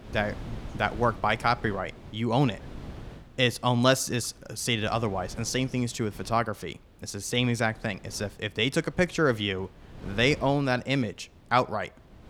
that that work by copyright. You own it. It's unless it's stated otherwise. And the same thing is true with photography. It's the same exact thing. It's if, if they took a picture of you, they own that image outright.